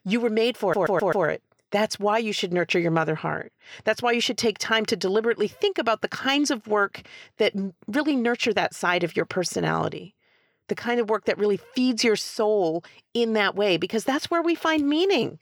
you were made for it. That's why you should nurture your mother heart. That's why you should take time to deliberately think about the kinds of work that really nurture that side of your personality. The kind of work that really feeds your soul in that way, because that's where we find meaning.